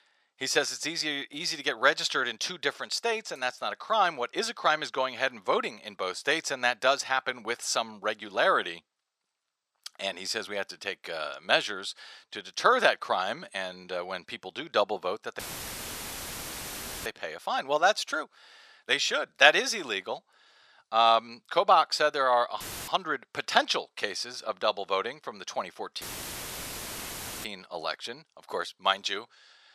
He says it's easy, easy to get registered in two different states, and that's not a crime. What is a crime is going ahead and voting in both states, and that does happen with some regularity. And he says we have to take uh, measures to deter that crime, and uh, when people do double vote, that they pay a fine. Well, that's true. They should. That is illegal. Um, Kobach said there are 100 potential cases of double voting from the 2014 election. Of course, mind you,